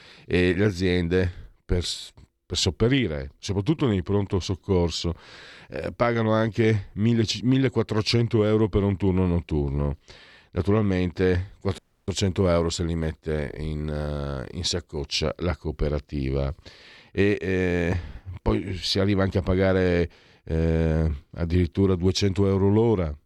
e le aziende per... Per sopperire, soprattutto nel pronto soccorso, eh, pagano anche 1400 euro per un turno notturno. Naturalmente, 400 euro se li mette in, uh, in saccoccia la cooperativa, e eh, poi si arriva anche a pagare eh, addirittura 200 euro l'ora.